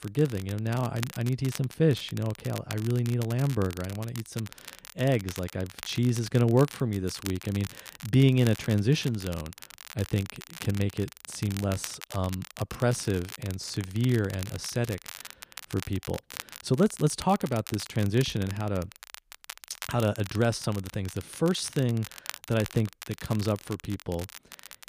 You know, now I, I need to eat some fish, you know, okay, I'll, I really need a lamb burger. I want to eat some eggs. Like I've cheese is going to work for me this week. I mean, being in a transition zone, I think can make it seem less, um, oppressive and severe and ascetic for people. So let's, let's talk about this transition and how to how to address some of the things the first thing that i think that comes up for people